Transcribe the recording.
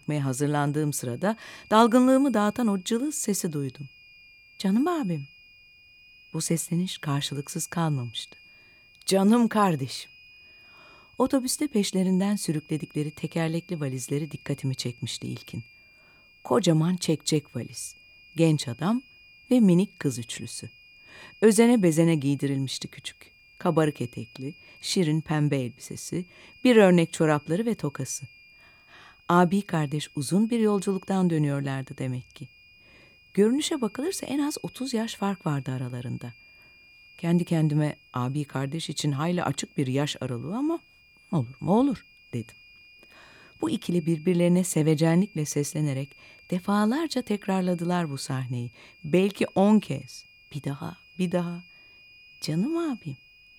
hazırlandığım sırada dalgınlığımı dağıtan o cılız sesi duydum. Canım abim. Bu sesleniş karşılıksız kalmamıştı canım kardeşim otobüste peşlerinden sürükledikleri tekerlekli valizleri dikkatimi çekmişti ilkin. Kocaman çekçek valiz, genç adam ve minik kız üçlüsü. Özene bezene giydirilmişti küçük. Kabarık etekli, şirin pembe elbisesi, bir örnek çorapları ve tokası. Abi kardeş uzun bir yolculuktan dönüyorlardı demek ki. Görünüşe bakılırsa en az 30 yaş fark vardı aralarında. Kendi kendime abi kardeş için hayli açık bir yaş aralığı ama olur mu olur dedim. Bu ikili birbirlerine sevecenlikle seslenerek defalarca tekrarladılar bu sahneyi. Belki on kez bir daha bir daha canım abim